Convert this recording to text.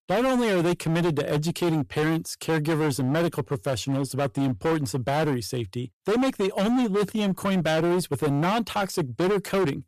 Not only are they committed to educating parents, caregivers, and medical professionals about the importance of battery safety, they make the only lithium coin batteries with a non-toxic bitter coating